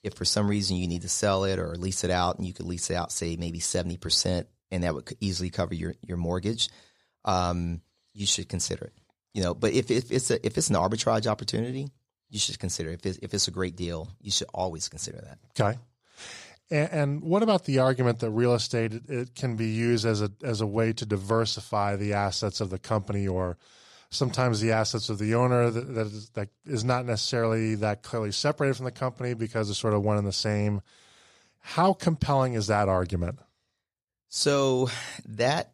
If for some reason you need to sell it or lease it out, and you could lease it out, say maybe seventy percent, and that would easily cover your your mortgage, um, you should consider it. You know, but if, if it's a if it's an arbitrage opportunity, you should consider it. If it's, if it's a great deal, you should always consider that. Okay. And, and what about the argument that real estate it can be used as a as a way to diversify the assets of the company or. Sometimes the assets of the owner that, that, is, that is not necessarily that clearly separated from the company because it's sort of one and the same. How compelling is that argument? So that